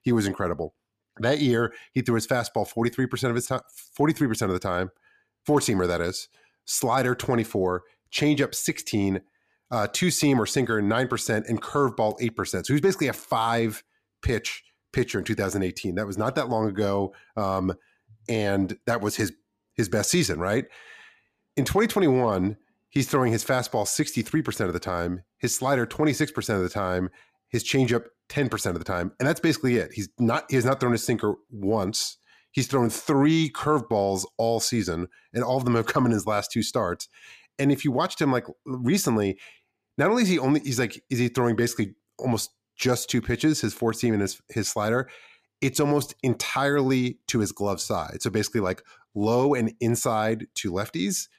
He was incredible that year. He threw his fastball 43 percent of his time, 43 percent of the time, four seamer that is. Slider 24 change up 16 uh, two-seam or sinker 9% and curveball 8% so he's basically a five-pitch pitcher in 2018 that was not that long ago um, and that was his his best season right in 2021 he's throwing his fastball 63% of the time his slider 26% of the time his changeup 10% of the time and that's basically it he's not, he has not thrown a sinker once he's thrown three curveballs all season and all of them have come in his last two starts and if you watched him like recently not only is he only he's like is he throwing basically almost just two pitches his four seam and his his slider it's almost entirely to his glove side so basically like low and inside to lefties